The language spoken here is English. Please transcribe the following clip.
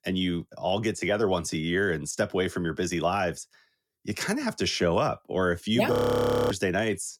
and you all get together once a year and step away from your busy lives, you kind of have to show up. Or if you yeah. go Thursday nights